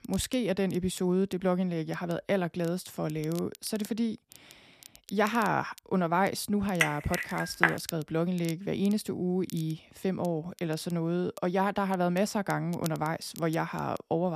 måske er den episode, det blogindlæg, jeg har været allergladest for at lave, så er det fordi, jeg har undervejs, nu har jeg podcastet og skrevet blogindlæg hver eneste uge i fem år eller sådan noget. Og jeg, der har været masser af gange undervejs, hvor jeg har